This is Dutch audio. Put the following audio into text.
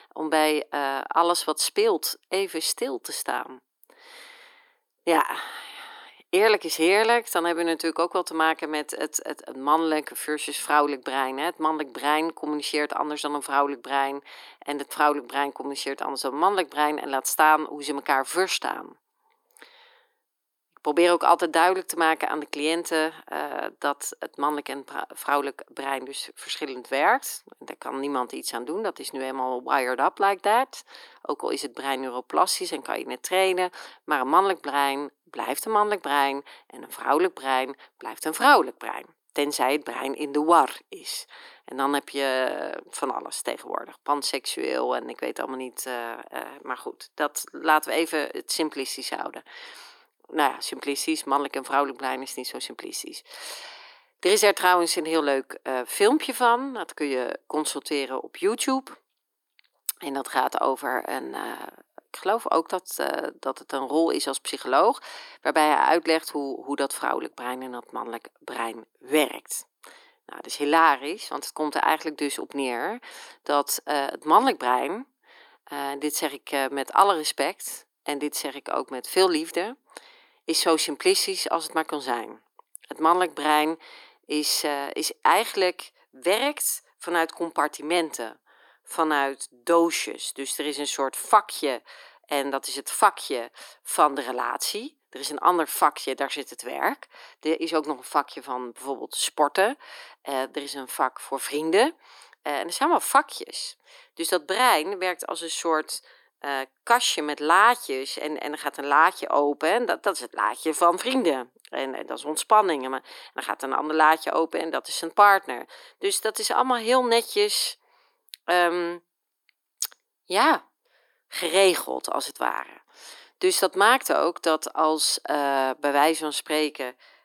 om bij uh, alles wat speelt even stil te staan. Ja, eerlijk is heerlijk, dan hebben we natuurlijk ook wel te maken met het, het, het mannelijk versus vrouwelijk brein. Hè? Het mannelijk brein communiceert anders dan een vrouwelijk brein en het vrouwelijk brein communiceert anders dan een mannelijk brein en laat staan hoe ze elkaar verstaan. Probeer ook altijd duidelijk te maken aan de cliënten uh, dat het mannelijk en pra- vrouwelijk brein dus verschillend werkt. Daar kan niemand iets aan doen. Dat is nu helemaal wired-up like that. Ook al is het brein neuroplastisch en kan je net trainen. Maar een mannelijk brein blijft een mannelijk brein en een vrouwelijk brein blijft een vrouwelijk brein. Tenzij het brein in de war is. En dan heb je van alles tegenwoordig. panseksueel en ik weet allemaal niet. Uh, uh, maar goed, dat laten we even het simplistisch houden. Nou ja, simplistisch. Mannelijk en vrouwelijk brein is niet zo simplistisch. Er is er trouwens een heel leuk uh, filmpje van. Dat kun je consulteren op YouTube. En dat gaat over een. Uh, ik geloof ook dat, uh, dat het een rol is als psycholoog. Waarbij hij uitlegt hoe, hoe dat vrouwelijk brein en dat mannelijk brein werkt. Nou, dat is hilarisch, want het komt er eigenlijk dus op neer dat uh, het mannelijk brein. Uh, dit zeg ik uh, met alle respect en dit zeg ik ook met veel liefde. Is zo simplistisch als het maar kan zijn. Het mannelijk brein is, uh, is eigenlijk. werkt vanuit compartimenten, vanuit doosjes. Dus er is een soort vakje. en dat is het vakje. van de relatie. Er is een ander vakje, daar zit het werk. Er is ook nog een vakje. van bijvoorbeeld sporten. Uh, er is een vak voor vrienden. Uh, en er zijn allemaal vakjes. Dus dat brein werkt als een soort. Uh, kastje met laadjes, en en er gaat een laadje open, en dat dat is het laadje van vrienden en, en dat is ontspanning. En maar dan gaat een ander laadje open, en dat is zijn partner, dus dat is allemaal heel netjes, um, ja, geregeld als het ware. Dus dat maakt ook dat als uh, bij wijze van spreken